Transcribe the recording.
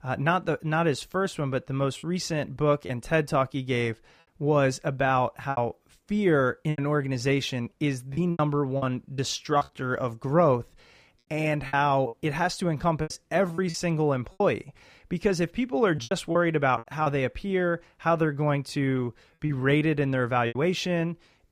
uh, not the not his first one, but the most recent book and TED talk he gave was about how. Fear in an organization is the number one destructor of growth, and how it has to encompass every single employee. Because if people are just worried about how they appear, how they're going to be rated in their evaluation,